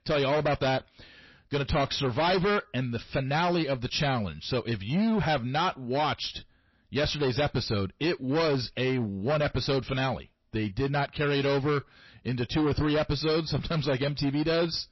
tell you all about that I'm going to talk survivor and the finale of the challenge so if you have not watched yesterday's episode it was a one episode finale they did not carry it over into two or three episodes sometimes like mtv does